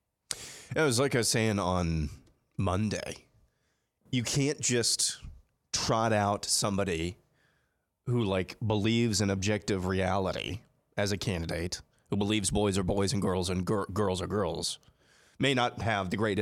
It was like I was saying on Monday. You can't just trot out somebody who like believes in objective reality as a candidate who believes boys are boys and girls and gir- girls are girls may not have the